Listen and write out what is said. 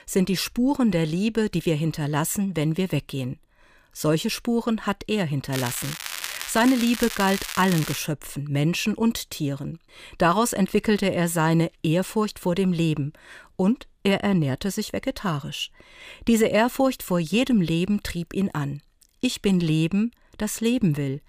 sind die Spuren der Liebe, die wir hinterlassen, wenn wir weggehen. Solche Spuren hat er hinterlassen. Seine Liebe galt allen Geschöpfen, Menschen und Tieren. Daraus entwickelte er seine Ehrfurcht vor dem Leben, und er ernährte sich vegetarisch. Diese Ehrfurcht vor jedem Leben trieb ihn an. Ich bin Leben, das Leben will,